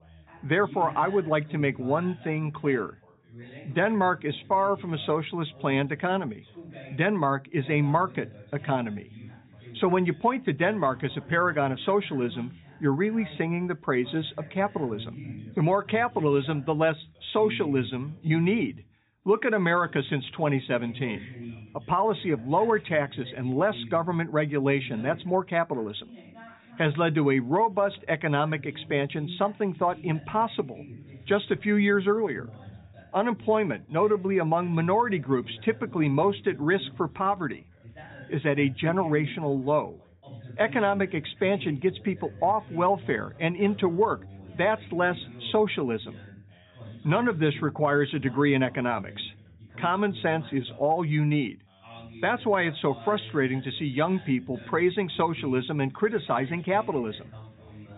Therefore, I would like to make one thing clear. Denmark is far from a socialist planned economy. Denmark is a market economy. So when you point to Denmark as a paragon of socialism, you're really singing the praises of capitalism. The more capitalism, the less socialism you need. Look at America since 2017. A policy of lower taxes and less government regulation, that's more capitalism, has led to a robust economic expansion, something thought impossible just a few years earlier. Unemployment, notably among minority groups, typically most at risk for poverty, is at a generational low. Economic expansion gets people off welfare and into work, that's less socialism. None of this requires a degree in economics. Common sense is all you need. That's why it's so frustrating to see young people praising socialism and criticizing capitalism.